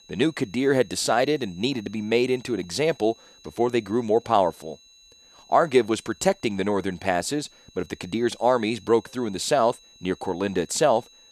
The new Kadir had decided and needed to be made into an example before they grew more powerful. Argiv was protecting the northern passes, but if the Kadir's armies broke through in the south, near Corlinda itself,